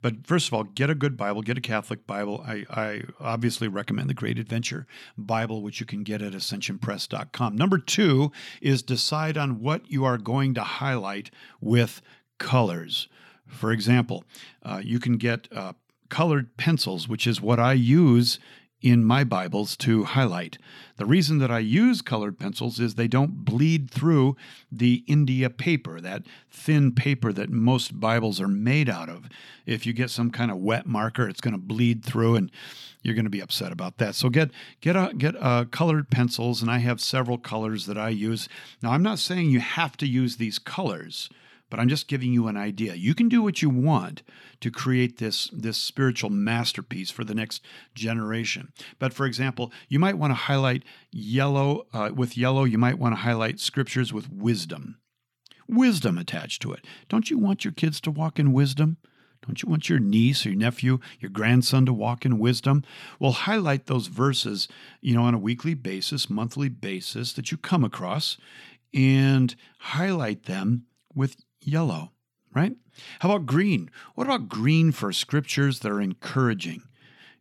But first of all, get a good Bible, get a Catholic Bible. I, I obviously recommend the Great Adventure Bible, which you can get at ascensionpress.com. Number two is decide on what you are going to highlight with colors. For example, uh, you can get uh, colored pencils, which is what I use. In my Bibles to highlight. The reason that I use colored pencils is they don't bleed through the India paper, that thin paper that most Bibles are made out of. If you get some kind of wet marker, it's going to bleed through, and you're going to be upset about that. So get get a, get a colored pencils, and I have several colors that I use. Now I'm not saying you have to use these colors. But I'm just giving you an idea. You can do what you want to create this, this spiritual masterpiece for the next generation. But for example, you might want to highlight yellow uh, with yellow. You might want to highlight scriptures with wisdom. Wisdom attached to it. Don't you want your kids to walk in wisdom? Don't you want your niece or your nephew, your grandson to walk in wisdom? Well, highlight those verses, you know, on a weekly basis, monthly basis that you come across and highlight them with yellow, right? How about green? What about green for scriptures that are encouraging?